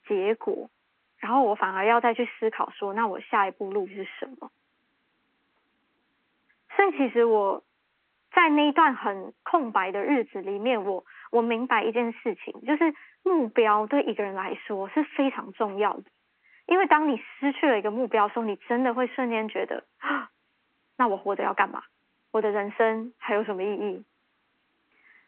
结果，然后我反而要再去思考说，那我下一步路是什么？所以其实我在那一段很空白的日子里面，我我明白一件事情，就是目标对一个人来说是非常重要的。因为当你失去了一个目标的时候，你真的会瞬间觉得，那我活着要干嘛？我的人生还有什么意义？